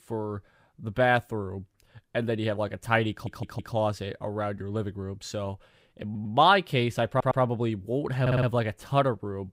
for the bathroom and then you have like a tiny closet around your living room so in my case, I probably won't have like a ton of room,